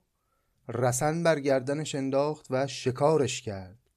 رسن برگردنش انداخت و شکارش کرد